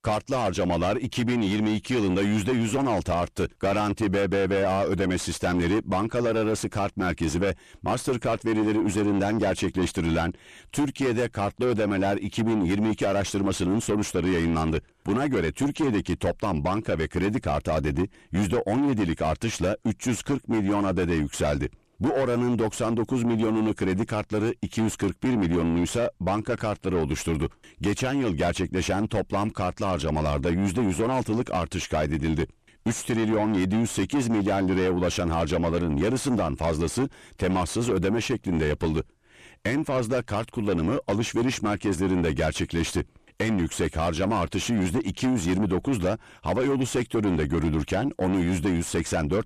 Kartlı harcamalar 2022 yılında %116 arttı. Garanti BBVA ödeme sistemleri, bankalar arası kart merkezi ve Mastercard verileri üzerinden gerçekleştirilen Türkiye'de kartlı ödemeler 2022 araştırmasının sonuçları yayınlandı. Buna göre Türkiye'deki toplam banka ve kredi kartı adedi %17'lik artışla 340 milyon adede yükseldi. Bu oranın 99 milyonunu kredi kartları, 241 milyonunu ise banka kartları oluşturdu. Geçen yıl gerçekleşen toplam kartlı harcamalarda %116'lık artış kaydedildi. 3 trilyon 708 milyar liraya ulaşan harcamaların yarısından fazlası temassız ödeme şeklinde yapıldı. En fazla kart kullanımı alışveriş merkezlerinde gerçekleşti. En yüksek harcama artışı %229 ile havayolu sektöründe görülürken onu %184